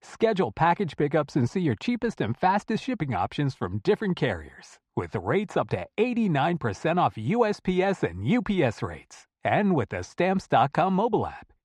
Schedule package pickups and see your cheapest and fastest shipping options from different carriers. With rates up to 89% off USPS and UPS rates. And with the Stamps.com mobile app,